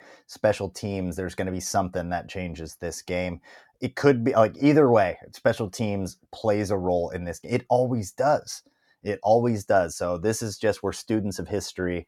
special teams. There's gonna be something that changes this game. It could be like either way. Special teams plays a role in this It always does. It always does. So this is just we're students of history.